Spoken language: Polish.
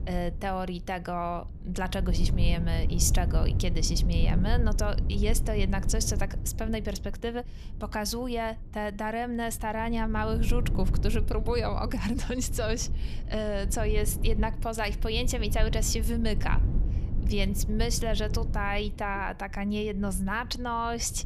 teorii tego, dlaczego się śmiejemy i z czego i kiedy się śmiejemy, no to jest to jednak coś, co tak z pewnej perspektywy pokazuje te daremne starania małych żuczków, którzy próbują ogarnąć coś, co jest jednak poza ich pojęciem i cały czas się wymyka. Więc myślę, że tutaj ta taka niejednoznaczność...